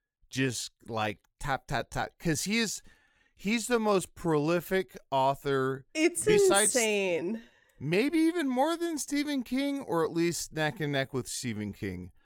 Just like tap tap tap, because he's he's the most prolific author. It's besides, insane. Maybe even more than Stephen King, or at least neck and neck with Stephen King.